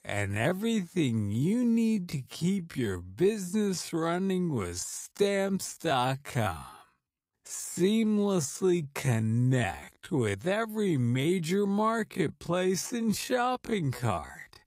and everything you need to keep your business running with Stamps.com seamlessly connect with every major marketplace and shopping cart.